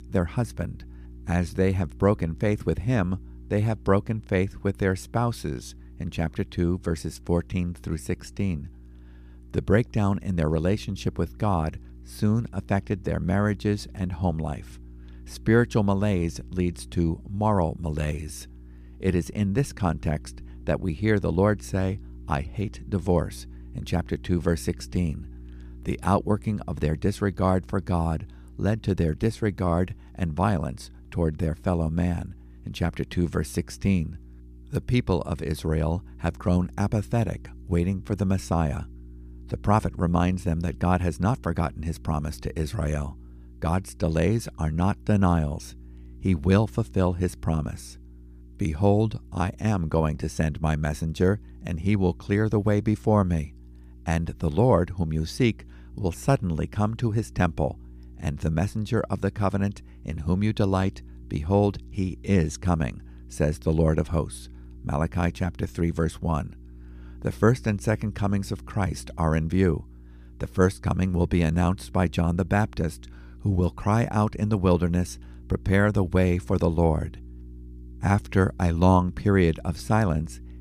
their husband. As they have broken faith with him, they have broken faith with their spouses in chapter 2 verses 14 through 16. The breakdown in their relationship with God soon affected their marriages and home life. Spiritual malaise leads to moral malaise. It is in this context that we hear the Lord say I hate divorce. In chapter 2, verse 16. The outworking of their disregard for God led to their disregard and violence toward their fellow man. In chapter 2, verse 16. The people of Israel have grown apathetic, waiting for the Messiah. The prophet reminds them that God has not forgotten his promise to Israel. God's delays are not denials, he will fulfill his promise. Behold, I am going to send my Messenger, and he will clear the way before me. And the Lord whom you seek will suddenly come to his temple; and the Messenger of the covenant, in whom you delight, behold, he is coming, says the Lord of hosts (Malachi chapter three, verse one). The first and second comings of Christ are in view. The first coming will be announced by John the Baptist, who will cry out in the wilderness, "Prepare the way for the Lord." After a long period of silence,